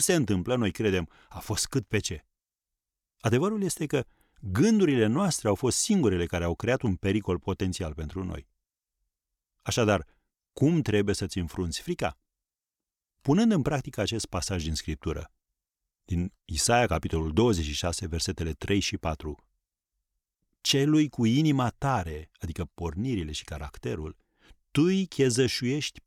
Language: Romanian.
se întâmplă, noi credem, a fost cât pe ce. Adevărul este că gândurile noastre au fost singurele care au creat un pericol potențial pentru noi. Așadar, cum trebuie să-ți înfrunți frica? Punând în practică acest pasaj din Scriptură, din Isaia, capitolul 26, versetele 3 și 4 celui cu inima tare, adică pornirile și caracterul, tu îi chezășuiești